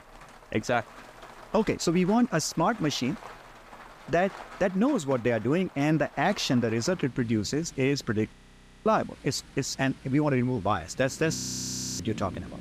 Exactly. Okay, so we want a smart machine that. That knows what they are doing, and the action, the result it produces, is predictable reliable. It's, it's, and we want to remove bias. That's that's that you're talking